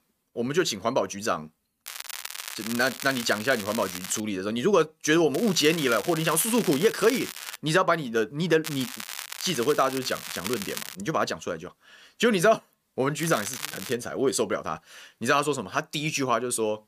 ，我们就请环保局长。那，那你讲一下你环保局处理的时候，你如果觉得我们误解你了，或你想诉诉苦也可以，你只要把你的、你的、你记者会，大家就是讲讲论点嘛，你就把它讲出来就好。就你知道，我们局长也是很天才，我也受不了他。你知道他说什么？他第一句话就是说